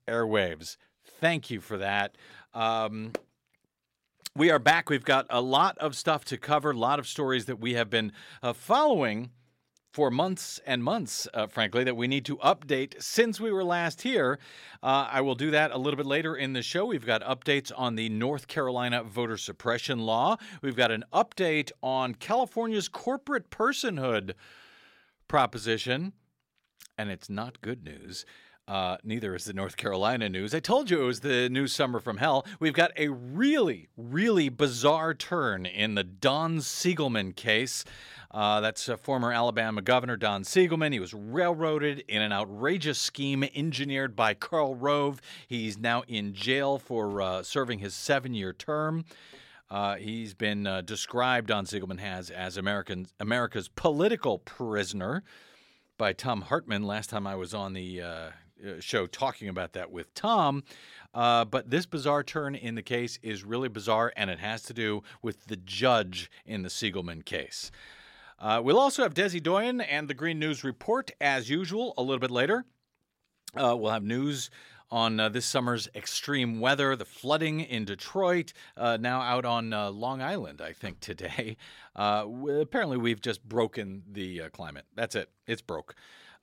airwaves. Thank you for that. Um, we are back. We've got a lot of stuff to cover, a lot of stories that we have been uh, following for months and months, uh, frankly, that we need to update since we were last here. Uh, I will do that a little bit later in the show. We've got updates on the North Carolina voter suppression law, we've got an update on California's corporate personhood proposition, and it's not good news. Uh, neither is the North Carolina news. I told you it was the new summer from hell. We've got a really, really bizarre turn in the Don Siegelman case. Uh, that's a former Alabama governor, Don Siegelman. He was railroaded in an outrageous scheme engineered by Carl Rove. He's now in jail for uh, serving his seven-year term. Uh, he's been uh, described, Don Siegelman has, as American, America's political prisoner by Tom Hartman. Last time I was on the... Uh, Show talking about that with Tom. Uh, but this bizarre turn in the case is really bizarre, and it has to do with the judge in the Siegelman case. Uh, we'll also have Desi Doyen and the Green News Report, as usual, a little bit later. Uh, we'll have news on uh, this summer's extreme weather, the flooding in Detroit, uh, now out on uh, Long Island, I think, today. Uh, w- apparently, we've just broken the uh, climate. That's it, it's broke.